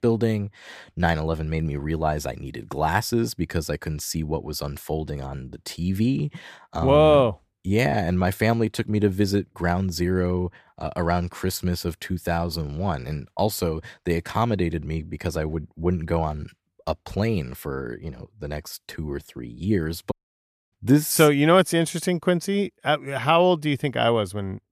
Building. 9 11 made me realize I needed glasses because I couldn't see what was unfolding on the TV. Um, Whoa. Yeah. And my family took me to visit Ground Zero uh, around Christmas of 2001. And also, they accommodated me because I would, wouldn't go on. A plane for, you know, the next two or three years. But this so you know what's interesting, Quincy. how old do you think I was when